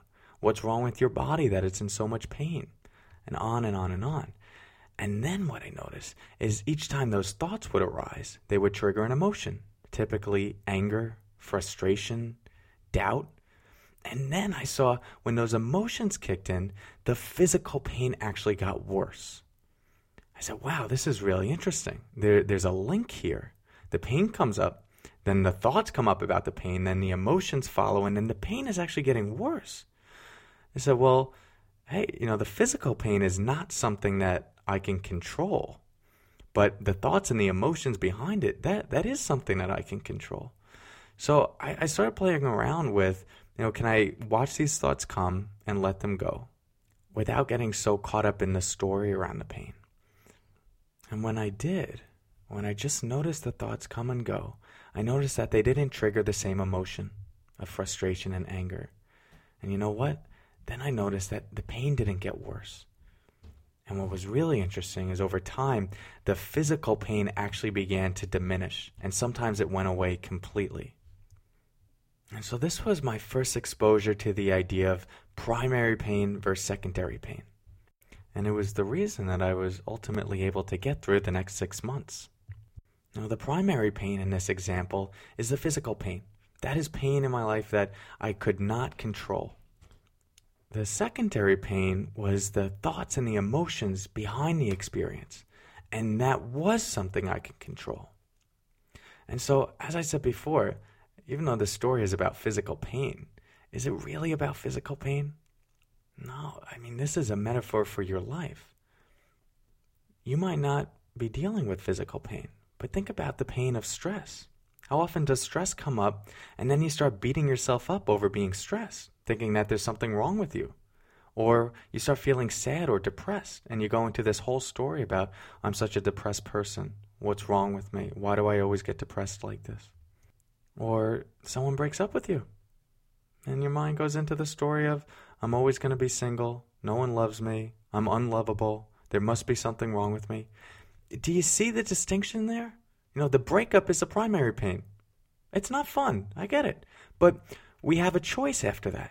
What's wrong with your body that it's in so much pain? And on and on and on. And then what I noticed is each time those thoughts would arise, they would trigger an emotion, typically anger, frustration, doubt. And then I saw when those emotions kicked in, the physical pain actually got worse. I said, wow, this is really interesting. There, there's a link here. The pain comes up. Then the thoughts come up about the pain, then the emotions follow, and then the pain is actually getting worse. I said, Well, hey, you know, the physical pain is not something that I can control, but the thoughts and the emotions behind it, that, that is something that I can control. So I, I started playing around with, you know, can I watch these thoughts come and let them go without getting so caught up in the story around the pain? And when I did, when I just noticed the thoughts come and go, I noticed that they didn't trigger the same emotion of frustration and anger. And you know what? Then I noticed that the pain didn't get worse. And what was really interesting is over time, the physical pain actually began to diminish. And sometimes it went away completely. And so this was my first exposure to the idea of primary pain versus secondary pain. And it was the reason that I was ultimately able to get through the next six months. Now, the primary pain in this example is the physical pain. That is pain in my life that I could not control. The secondary pain was the thoughts and the emotions behind the experience. And that was something I could control. And so, as I said before, even though this story is about physical pain, is it really about physical pain? No, I mean, this is a metaphor for your life. You might not be dealing with physical pain. But think about the pain of stress. How often does stress come up, and then you start beating yourself up over being stressed, thinking that there's something wrong with you? Or you start feeling sad or depressed, and you go into this whole story about, I'm such a depressed person. What's wrong with me? Why do I always get depressed like this? Or someone breaks up with you, and your mind goes into the story of, I'm always going to be single. No one loves me. I'm unlovable. There must be something wrong with me. Do you see the distinction there? You know, the breakup is the primary pain. It's not fun. I get it. But we have a choice after